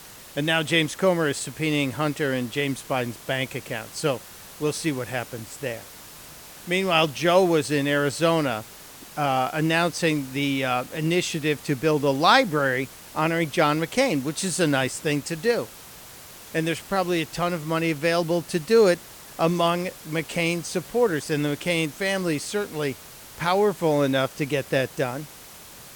And now James Comer is subpoenaing Hunter and James Biden's bank account. So we'll see what happens there. Meanwhile, Joe was in Arizona uh, announcing the uh, initiative to build a library honoring John McCain, which is a nice thing to do. And there's probably a ton of money available to do it among McCain's supporters and the McCain family certainly Powerful enough to get that done.